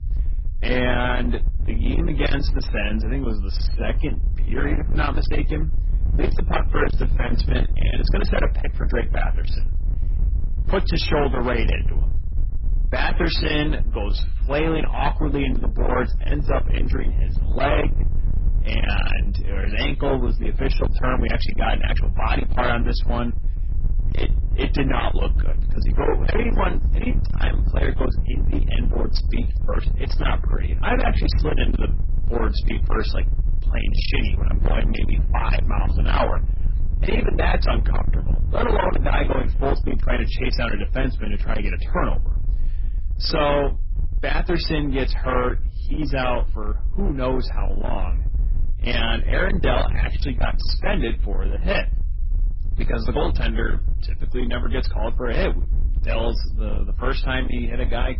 and the game against the Sens, I think it was the second period, if I'm not mistaken, leaves the puck for his defenseman and is going to set a pick for Drake Batherson. Puts his shoulder right into him. Batherson goes flailing awkwardly into the boards, ends up injuring his leg, and or his ankle was the official term. We actually got an actual body part on this one. It, it did not look good because you go anyone anytime a player goes into the end boards feet first it's not pretty and i've actually slid into the boards feet first like playing shinny when i'm going maybe five miles an hour and even that's uncomfortable let alone a guy going full speed trying to chase down a defenseman to try to get a turnover so batherson gets hurt he's out for who knows how long and aaron Dell actually got suspended for the hit because the goaltender typically never gets called for it. Dell's the, the first time he hit a guy